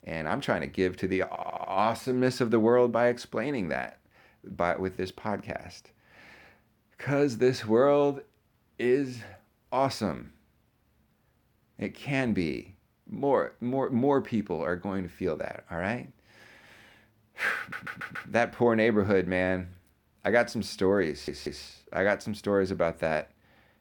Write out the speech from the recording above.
and i'm trying to give to the awesomeness of the world by explaining that by with this podcast because this world is awesome it can be more more more people are going to feel that all right that poor neighborhood man i got some stories i got some stories about that